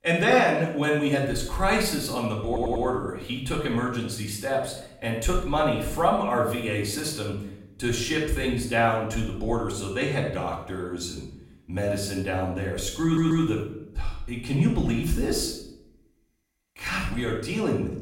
And then when we had this crisis on the border, he took emergency steps and took money from our VA system to ship things down to the border so they had doctors and medicine down there. Screw the. Can you believe this? God, we are dealing with